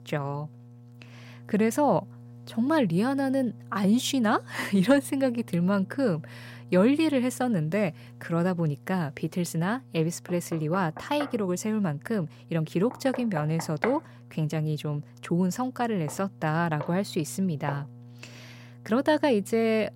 그래서 정말 리아나는 안쉬나 이런 생각이 들 만큼 열일을 했었는데 그러다 보니까 비틀스나 에비스프레슬리와 타의 기록을 세울 만큼 이런 기록적인 면에서도 굉장히 좀 좋은 성과를 냈었다라고 할수 있습니다. 그러다가 이제